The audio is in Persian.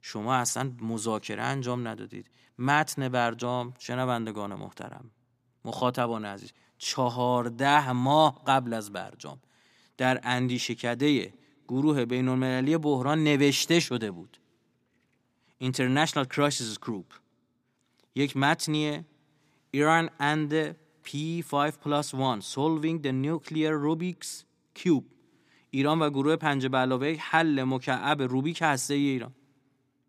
شما اصلا مذاکره انجام ندادید متن برجام شنوندگان محترم مخاطبان عزیز چهارده ماه قبل از برجام در اندیشه کده گروه بین المللی بحران نوشته شده بود International Crisis Group یک متنیه ایران اند پی 5+1 plus one. Solving the Nuclear Rubik's Cube ایران و گروه پنج بلاوه حل مکعب روبیک هسته ایران